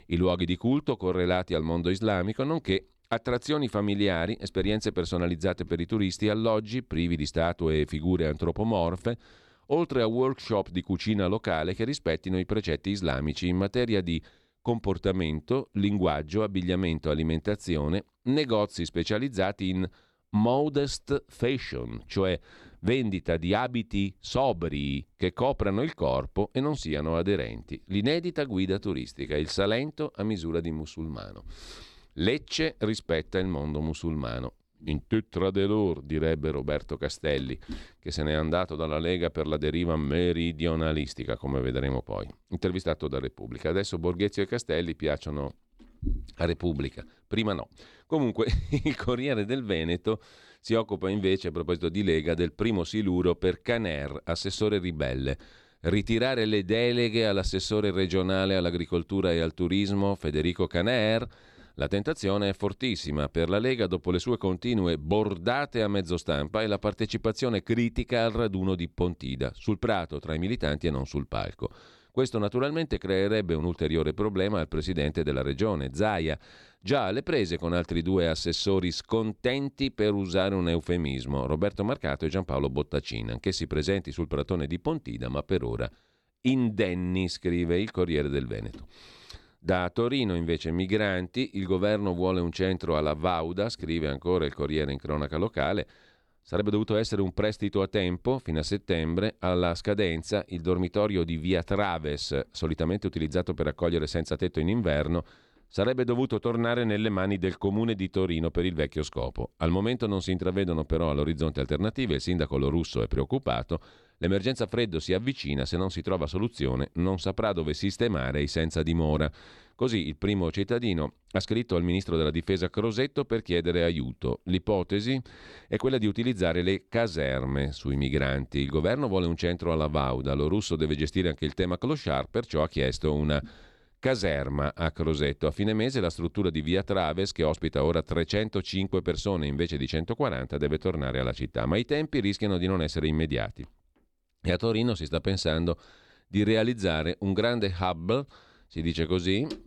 i luoghi di culto correlati al mondo islamico, nonché attrazioni familiari, esperienze personalizzate per i turisti, alloggi privi di statue e figure antropomorfe oltre a workshop di cucina locale che rispettino i precetti islamici in materia di comportamento, linguaggio, abbigliamento, alimentazione, negozi specializzati in modest fashion, cioè vendita di abiti sobri che coprano il corpo e non siano aderenti, l'inedita guida turistica, il Salento a misura di musulmano, lecce rispetta il mondo musulmano in tetra de l'or, direbbe Roberto Castelli che se n'è andato dalla Lega per la deriva meridionalistica come vedremo poi, intervistato da Repubblica adesso Borghezio e Castelli piacciono a Repubblica prima no, comunque il Corriere del Veneto si occupa invece a proposito di Lega del primo siluro per Caner, assessore ribelle ritirare le deleghe all'assessore regionale all'agricoltura e al turismo Federico Caner la tentazione è fortissima per la Lega dopo le sue continue bordate a mezzo stampa e la partecipazione critica al raduno di Pontida, sul Prato tra i militanti e non sul palco. Questo naturalmente creerebbe un ulteriore problema al presidente della regione, Zaia, già alle prese con altri due assessori scontenti per usare un eufemismo, Roberto Marcato e Giampaolo Bottacina, anch'essi presenti sul Pratone di Pontida ma per ora indenni, scrive Il Corriere del Veneto. Da Torino invece migranti il governo vuole un centro alla Vauda scrive ancora il Corriere in cronaca locale sarebbe dovuto essere un prestito a tempo, fino a settembre, alla scadenza, il dormitorio di via Traves, solitamente utilizzato per accogliere senza tetto in inverno, Sarebbe dovuto tornare nelle mani del comune di Torino per il vecchio scopo. Al momento non si intravedono però all'orizzonte alternative. Il sindaco lo russo è preoccupato. L'emergenza freddo si avvicina, se non si trova soluzione, non saprà dove sistemare i senza dimora. Così il primo cittadino ha scritto al ministro della difesa Crosetto per chiedere aiuto. L'ipotesi è quella di utilizzare le caserme sui migranti. Il governo vuole un centro alla Vauda. Lo russo deve gestire anche il tema Clochard, perciò ha chiesto una. Caserma a Crosetto. A fine mese la struttura di via Traves, che ospita ora 305 persone invece di 140, deve tornare alla città, ma i tempi rischiano di non essere immediati. E a Torino si sta pensando di realizzare un grande hub, si dice così,